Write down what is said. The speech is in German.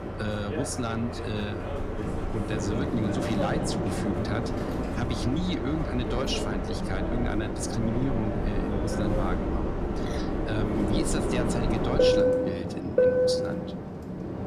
Russland äh, und der Sowjetunion so viel Leid zugefügt hat, habe ich nie irgendeine Deutschfeindlichkeit, irgendeine Diskriminierung äh, in Russland wahrgenommen. Ähm, wie ist das derzeitige Deutschlandbild in, in Russland?